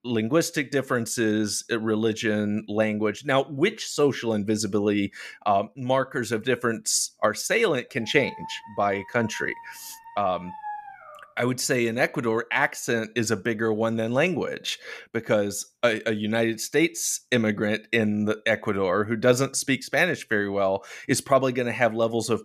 linguistic differences, religion, language. Now, which social invisibility um, markers of difference are salient can change by country. Um, I would say in Ecuador, accent is a bigger one than language because a, a United States immigrant in the Ecuador who doesn't speak Spanish very well is probably going to have levels of